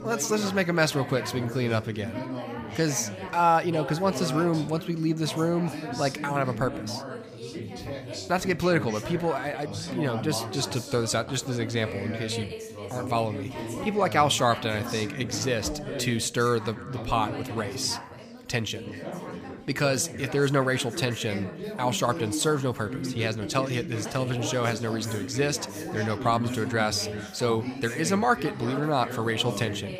Let's let's just make a mess real quick so we can clean it up again. Because uh, you know, because once this room, once we leave this room, like I don't have a purpose. Not to get political, but people, I, I you know, just just to throw this out, just as an example, in case you aren't following me, people like Al Sharpton, I think, exist to stir the the pot with race tension, because if there is no racial tension. Al Sharpton serves no purpose. He has no te- his television show has no reason to exist. There are no problems to address. So there is a market, believe it or not, for racial tension.